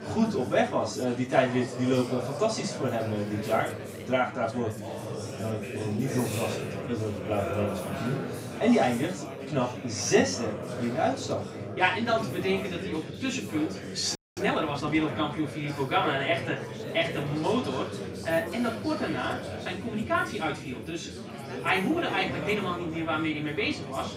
goed op weg was. Uh, die tijdritten die lopen fantastisch voor hem uh, dit jaar. Draagt daarvoor dan ook uh, niet heel verrassend het roze-blauw van Nederlands kampioen. En die eindigt knap zesde in de uitslag. Ja, en dan te bedenken dat hij op het tussenpunt sneller was dan wereldkampioen Filippo Ganna. Een echte, echte motor. Uh, en dat kort daarna zijn communicatie uitviel. Dus hij hoorde eigenlijk helemaal niet meer waarmee hij mee bezig was.